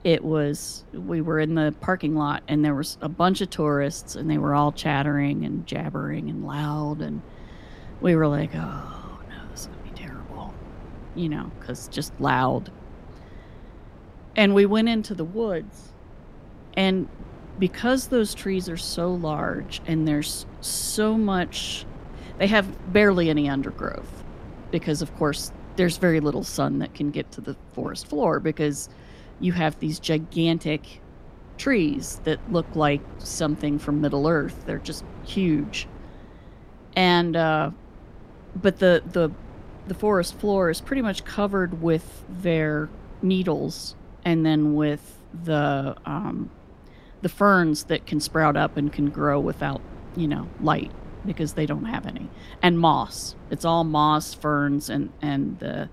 it was we were in the parking lot and there was a bunch of tourists and they were all chattering and jabbering and loud and we were like, oh no, this is gonna be terrible, you know, because just loud. And we went into the woods and because those trees are so large and there's so much they have barely any undergrowth because of course there's very little sun that can get to the forest floor because you have these gigantic trees that look like something from middle earth they're just huge and uh but the the the forest floor is pretty much covered with their needles and then with the um the ferns that can sprout up and can grow without, you know, light because they don't have any and moss it's all moss ferns and and the